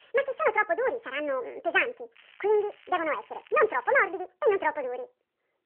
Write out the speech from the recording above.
ma se sono troppo duri saranno pesanti. Quindi devono essere non troppo morbidi e non troppo duri.